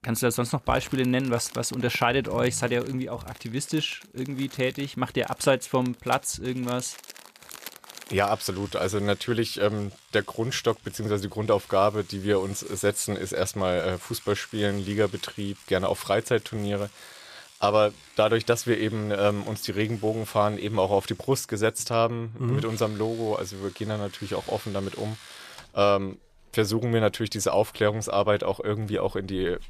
kannst du da sonst noch Beispiele nennen, was, was unterscheidet euch, seid ihr irgendwie auch aktivistisch irgendwie tätig, macht ihr abseits vom Platz irgendwas? Ja, absolut, also natürlich, ähm, der Grundstock beziehungsweise die Grundaufgabe, die wir uns setzen, ist erstmal, äh, Fußballspielen, Ligabetrieb, gerne auch Freizeitturniere, aber dadurch, dass wir eben, ähm, uns die Regenbogen fahren, eben auch auf die Brust gesetzt haben, mhm. mit unserem Logo, also wir gehen da natürlich auch offen damit um, ähm, versuchen wir natürlich diese aufklärungsarbeit auch irgendwie auch in die,